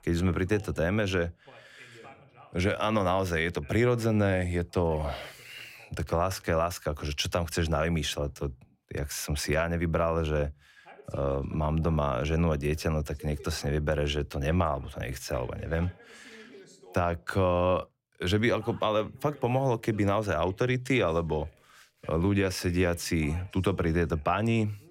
keď sme pri tejto téme, že, že áno, naozaj, je to prirodzené, je to také láska, láska, akože čo tam chceš navymýšľať, to ak som si ja nevybral, že uh, mám doma ženu a dieťa, no tak niekto si nevybere, že to nemá, alebo to nechce, alebo neviem. Tak, uh, že by, ale fakt pomohlo, keby naozaj autority, alebo ľudia sediaci tuto pri tejto pani,